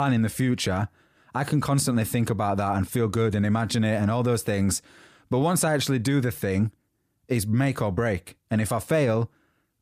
in the future, I can constantly think about that and feel good and imagine it and all those things. But once I actually do the thing, it's make or break. And if I fail,